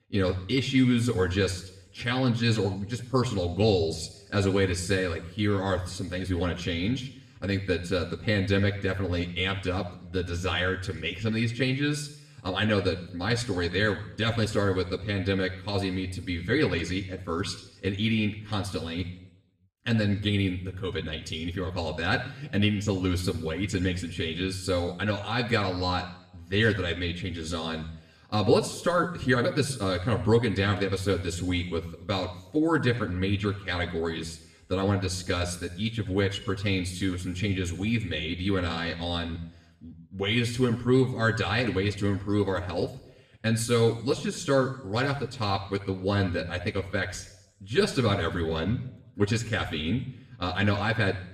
you know issues or just Challenges or just personal goals as a way to say, like, here are some things we want to change. I think that uh, the pandemic definitely amped up the desire to make some of these changes. Um, I know that my story there definitely started with the pandemic causing me to be very lazy at first and eating constantly, and then gaining the COVID 19, if you want to call it that, and needing to lose some weight and make some changes. So I know I've got a lot there that I've made changes on. Uh, but let's start here. I've got this uh, kind of broken down for the episode this week with about four different major categories that I want to discuss, that each of which pertains to some changes we've made you and I on ways to improve our diet, ways to improve our health. And so let's just start right off the top with the one that I think affects just about everyone, which is caffeine. Uh, I know I've had